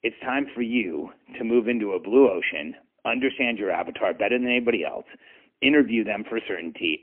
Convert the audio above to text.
It's time for you to move into a blue ocean, understand your avatar better than anybody else interview them for certainty